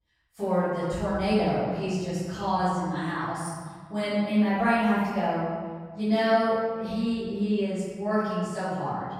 for the tornado he's just caused in my house when in my brain i have to go you know he he is working so hard